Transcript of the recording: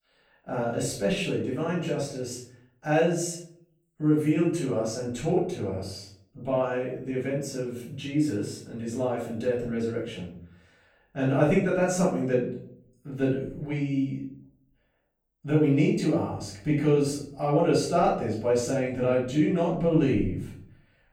uh, especially divine justice? As revealed to us and taught to us by the events of Jesus and his life and death and resurrection. And I think that that's something that that we, that we need to ask, because I want to start this by saying that I do not believe